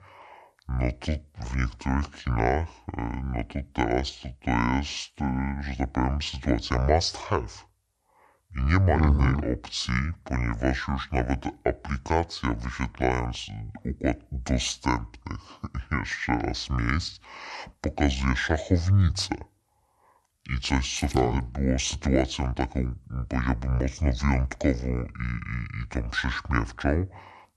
no to w niektórych kinach no to teraz to, to jest, że tak powiem, sytuacja must have. I nie ma innej mhm. opcji, ponieważ już nawet aplikacja, wyświetlając układ dostępnych jeszcze raz miejsc, pokazuje szachownice. I coś, co tak. wtedy było sytuacją taką, powiedziałbym, mocno wyjątkową i, i, i tą prześmiewczą,